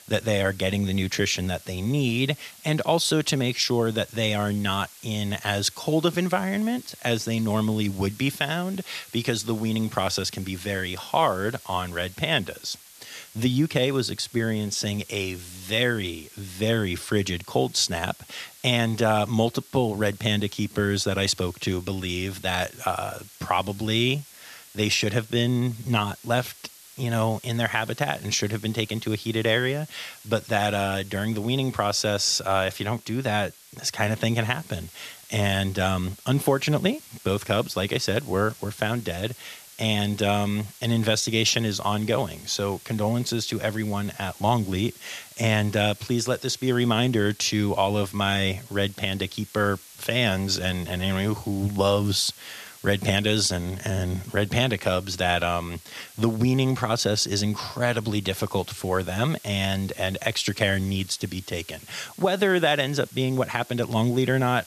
that they are getting the nutrition that they need, and also to make sure that they are not in as cold of environment as they normally would be found because. The weaning process can be very hard on red pandas. The UK was experiencing a very, very frigid cold snap, and uh, multiple red panda keepers that I spoke to believe that uh, probably they should have been not left you know in their habitat and should have been taken to a heated area but that uh during the weaning process uh if you don't do that this kind of thing can happen and um unfortunately both cubs like i said were were found dead and um an investigation is ongoing so condolences to everyone at Longleat and uh please let this be a reminder to all of my red panda keeper fans and and anyone who loves red pandas and and red panda cubs that um the weaning process is incredibly difficult for them and and extra care needs to be taken whether that ends up being what happened at Longleat or not